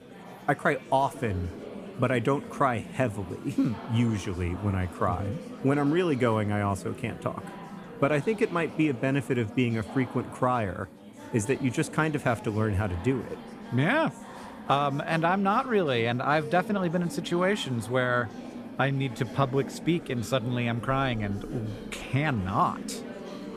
I cry often, but I don't cry heavily hmm. usually when I cry. Mm-hmm. When I'm really going, I also can't talk. But I think it might be a benefit of being a frequent crier is that you just kind of have to learn how to do it. Yeah. Um, and I'm not really. And I've definitely been in situations where I need to public speak and suddenly I'm crying and cannot.